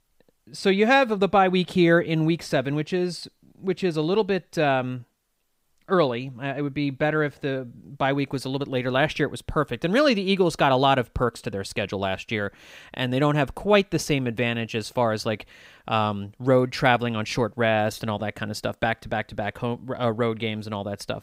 so you have the bye week here in week seven, which is which is a little bit. Um, Early, uh, it would be better if the bye week was a little bit later. Last year, it was perfect, and really, the Eagles got a lot of perks to their schedule last year, and they don't have quite the same advantage as far as like um, road traveling on short rest and all that kind of stuff, back to back to back home uh, road games and all that stuff.